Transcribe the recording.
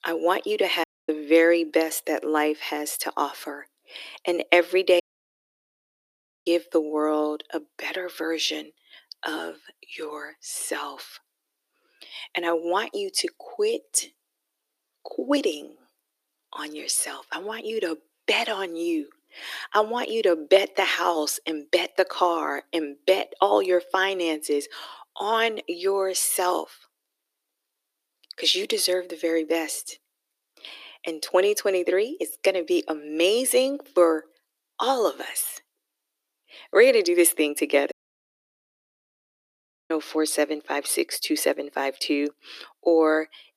I want you to have the very best that life has to offer. And every day give the world a better version of yourself. And I want you to quit quitting. On yourself. I want you to bet on you. I want you to bet the house and bet the car and bet all your finances on yourself because you deserve the very best. And 2023 is going to be amazing for all of us. We're going to do this thing together. 704 756 2752 or